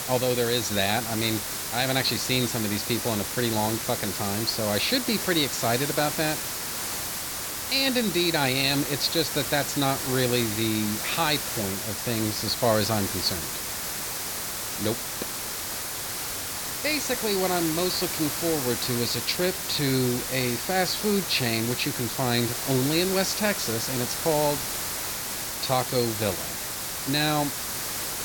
Although there is that. I mean, I haven't actually seen some of these people in a pretty long fucking time, so I should be pretty excited about that. And indeed I am. It's just that that's not really the high point of things as far as I'm concerned. Nope. Basically, what I'm most looking forward to is a trip to a fast food chain which you can find only in West Texas, and it's called Taco Villa. Now,